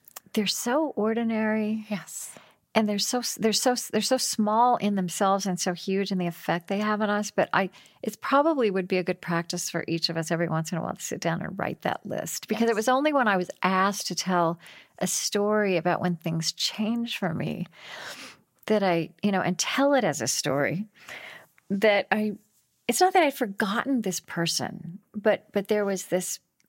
they're so ordinary yes and they're so, they're, so, they're so small in themselves and so huge in the effect they have on us but it probably would be a good practice for each of us every once in a while to sit down and write that list because yes. it was only when i was asked to tell a story about when things changed for me that i you know and tell it as a story that i it's not that i'd forgotten this person but but there was this